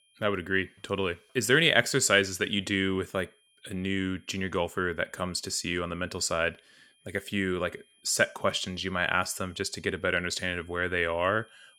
I would agree totally. Is there any exercises that you do with like a new junior golfer that comes to see you on the mental side? Like a few like set questions you might ask them just to get a better understanding of where they are,